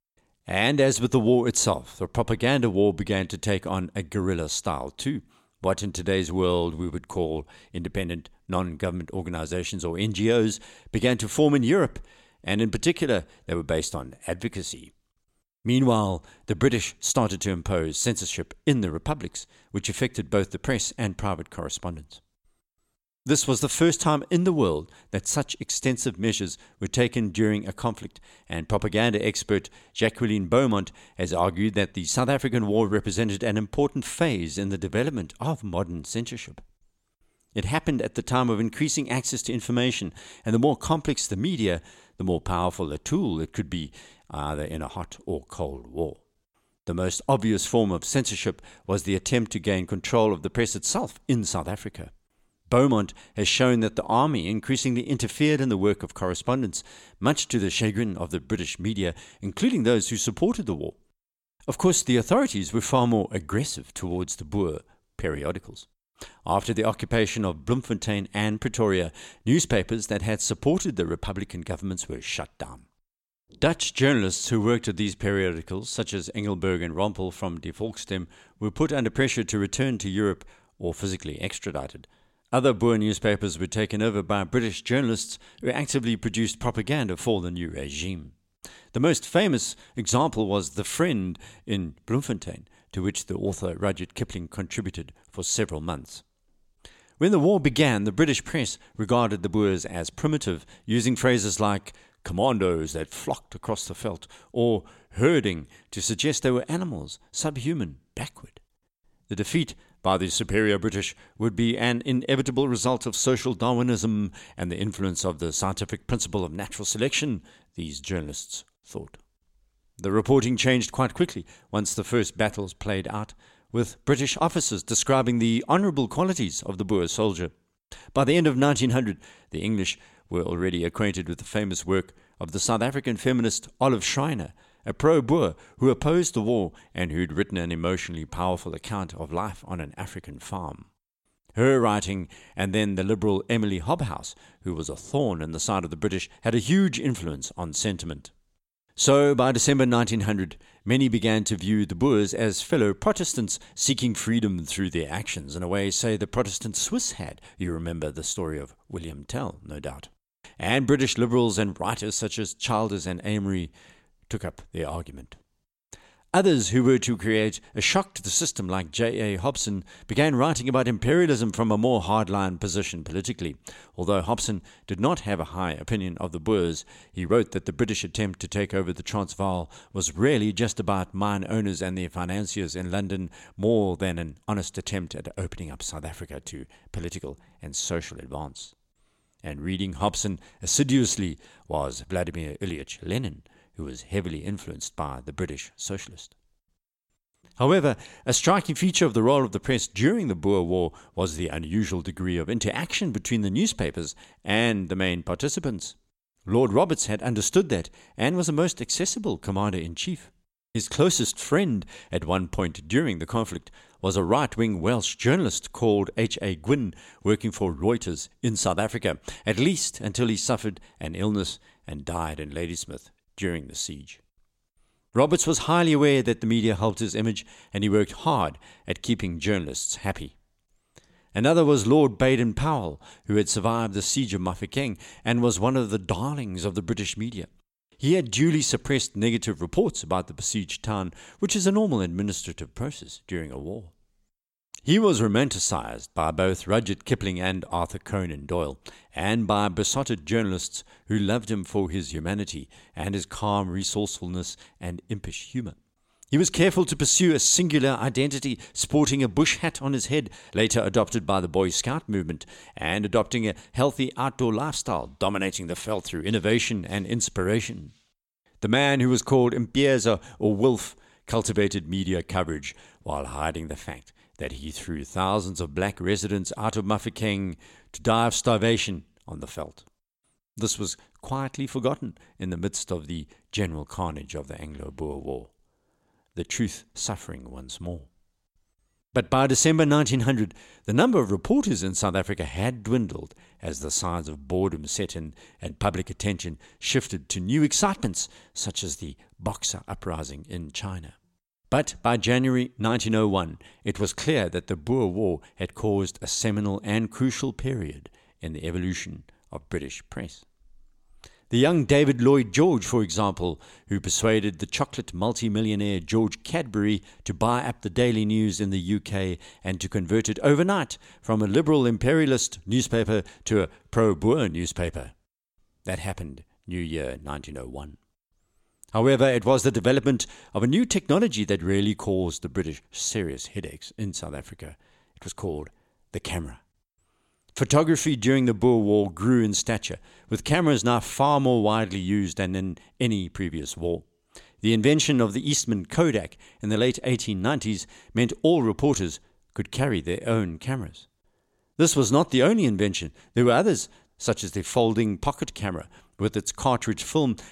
And as with the war itself, the propaganda war began to take on a guerrilla style too. What in today's world we would call independent non-government organizations or NGOs began to form in Europe, and in particular, they were based on advocacy. Meanwhile, the British started to impose censorship in the republics, which affected both the press and private correspondence. This was the first time in the world that such extensive measures were taken during a conflict, and propaganda expert Jacqueline Beaumont has argued that the South African War represented an important phase in the development of modern censorship. It happened at the time of increasing access to information, and the more complex the media, the more powerful a tool it could be, either in a hot or cold war. The most obvious form of censorship was the attempt to gain control of the press itself in South Africa. Beaumont has shown that the army increasingly interfered in the work of correspondence, much to the chagrin of the British media, including those who supported the war. Of course, the authorities were far more aggressive towards the Boer periodicals. After the occupation of Bloemfontein and Pretoria, newspapers that had supported the republican governments were shut down. Dutch journalists who worked at these periodicals, such as Engelberg and Rompel from De Volkstem, were put under pressure to return to Europe or physically extradited. Other Boer newspapers were taken over by British journalists who actively produced propaganda for the new regime. The most famous example was The Friend in Bloemfontein, to which the author Rudyard Kipling contributed for several months. When the war began, the British press regarded the Boers as primitive, using phrases like commandos that flocked across the veldt or herding to suggest they were animals, subhuman, backward. The defeat by the superior british would be an inevitable result of social darwinism and the influence of the scientific principle of natural selection these journalists thought. the reporting changed quite quickly once the first battles played out with british officers describing the honourable qualities of the boer soldier by the end of nineteen hundred the english were already acquainted with the famous work of the south african feminist olive schreiner. A pro Boer who opposed the war and who'd written an emotionally powerful account of life on an African farm. Her writing, and then the liberal Emily Hobhouse, who was a thorn in the side of the British, had a huge influence on sentiment. So, by December 1900, many began to view the Boers as fellow Protestants seeking freedom through their actions in a way, say, the Protestant Swiss had. You remember the story of William Tell, no doubt. And British liberals and writers such as Childers and Amory. Took up their argument. Others who were to create a shock to the system, like J. A. Hobson, began writing about imperialism from a more hard line position politically. Although Hobson did not have a high opinion of the Boers, he wrote that the British attempt to take over the Transvaal was really just about mine owners and their financiers in London more than an honest attempt at opening up South Africa to political and social advance. And reading Hobson assiduously was Vladimir Ilyich Lenin. Who was heavily influenced by the British socialist? However, a striking feature of the role of the press during the Boer War was the unusual degree of interaction between the newspapers and the main participants. Lord Roberts had understood that and was a most accessible commander in chief. His closest friend at one point during the conflict was a right wing Welsh journalist called H.A. Gwynne, working for Reuters in South Africa, at least until he suffered an illness and died in Ladysmith. During the siege, Roberts was highly aware that the media helped his image, and he worked hard at keeping journalists happy. Another was Lord Baden Powell, who had survived the siege of Mafeking and was one of the darlings of the British media. He had duly suppressed negative reports about the besieged town, which is a normal administrative process during a war. He was romanticized by both Rudyard Kipling and Arthur Conan Doyle, and by besotted journalists who loved him for his humanity and his calm resourcefulness and impish humor. He was careful to pursue a singular identity, sporting a bush hat on his head, later adopted by the Boy Scout movement, and adopting a healthy outdoor lifestyle, dominating the felt through innovation and inspiration. The man who was called Impieza or Wolf cultivated media coverage while hiding the fact that he threw thousands of black residents out of mafeking to die of starvation on the veldt this was quietly forgotten in the midst of the general carnage of the anglo boer war the truth suffering once more. but by december nineteen hundred the number of reporters in south africa had dwindled as the signs of boredom set in and public attention shifted to new excitements such as the boxer uprising in china but by january 1901 it was clear that the boer war had caused a seminal and crucial period in the evolution of british press the young david lloyd george for example who persuaded the chocolate multi-millionaire george cadbury to buy up the daily news in the uk and to convert it overnight from a liberal-imperialist newspaper to a pro-boer newspaper that happened new year 1901 However, it was the development of a new technology that really caused the British serious headaches in South Africa. It was called the camera. Photography during the Boer War grew in stature, with cameras now far more widely used than in any previous war. The invention of the Eastman Kodak in the late 1890s meant all reporters could carry their own cameras. This was not the only invention, there were others. Such as the folding pocket camera with its cartridge film